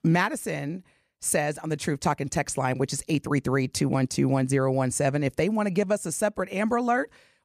Madison says on the truth talking text line, which is 833-212-1017. If they want to give us a separate Amber Alert,